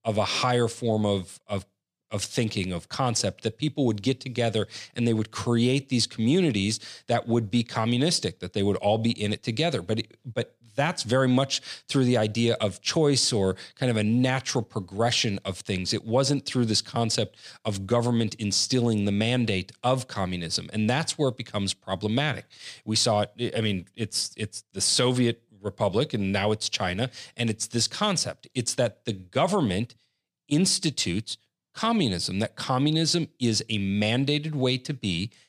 of a higher form of of of thinking of concept that people would get together and they would create these communities that would be communistic that they would all be in it together, but it, but that's very much through the idea of choice or kind of a natural progression of things it wasn't through this concept of government instilling the mandate of communism and that's where it becomes problematic we saw it i mean it's it's the soviet republic and now it's china and it's this concept it's that the government institutes communism that communism is a mandated way to be